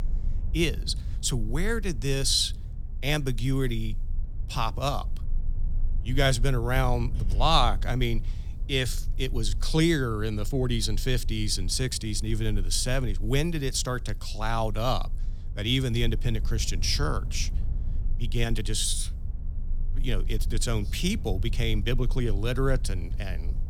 is. so where did this ambiguity, Pop up. You guys have been around the block. I mean, if it was clear in the 40s and 50s and 60s and even into the 70s, when did it start to cloud up that even the independent Christian church began to just, you know, it, its own people became biblically illiterate and, and